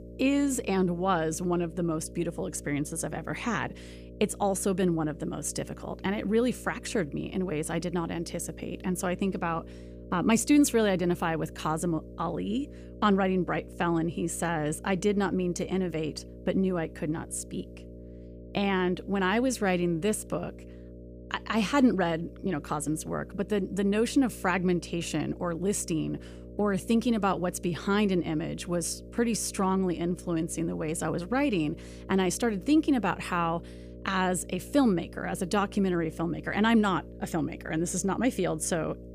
is and was one of the most beautiful experiences I've ever had. It's also been one of the most difficult, and it really fractured me in ways I did not anticipate. And so I think about uh, my students really identify with Cosmo Ali on writing *Bright Felon*. He says, "I did not mean to innovate, but knew I could not speak." And when I was writing this book, I hadn't read you know Cosmo's work, but the, the notion of fragmentation or listing or thinking about what's behind an image was pretty strongly influencing the ways I was writing and I started thinking about how as a filmmaker as a documentary filmmaker and I'm not a filmmaker and this is not my field so